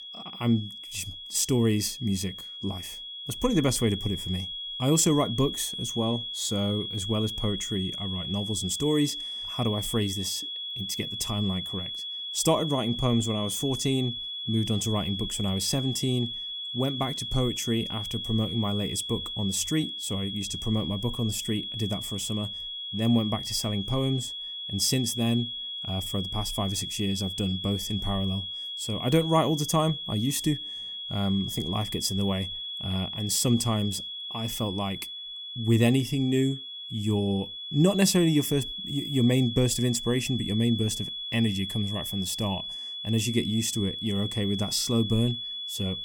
I'm just stories, music, life. That's probably the best way to put it for me. I also write books as well. So, as well as poetry, I write novels and stories. How do I phrase this to get the timeline correct? Started writing poems when I was 14, moved on to writing books when I was 17 went back to poetry after promoting my latest book on the street so i used to promote my book on the street i did that for a summer then went back to selling poems and since then uh, for the past five or six years i've done both in parallel so i don't write all the time i used to um, i think life gets in the way uh, and sometimes i felt like with anything new your not necessarily your first your main burst of inspiration but your main burst of energy comes right from the start and as you get used to it you're okay with that slow burn so